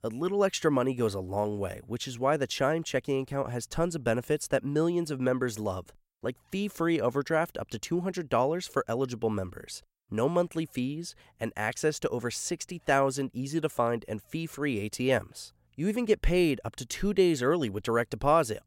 A little extra money goes a long way, which is why the Chime Checking Account has tons of benefits that millions of members love, like fee free overdraft up to $200 for eligible members, no monthly fees, and access to over 60,000 easy to find and fee free ATMs. You even get paid up to two days early with direct deposit,